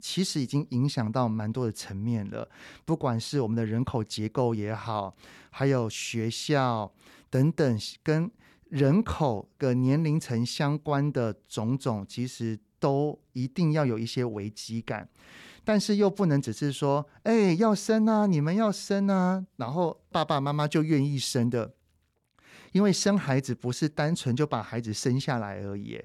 其实已经影响到蛮多的层面了，不管是我们的人口结构也好，还有学校等等跟人口跟年龄层相关的种种，其实都一定要有一些危机感，但是又不能只是说，哎、欸，要生啊，你们要生啊，然后爸爸妈妈就愿意生的。因为生孩子不是单纯就把孩子生下来而已